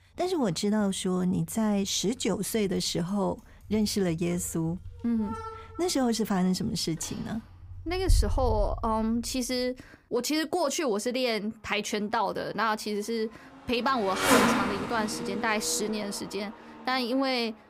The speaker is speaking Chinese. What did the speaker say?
但是我知道说你在十九岁的时候认识了耶稣，嗯，那时候是发生什么事情呢？那个时候，嗯，其实我其实过去我是练跆拳道的，那其实是陪伴我很长的一段时间，大概十年时间，但因为。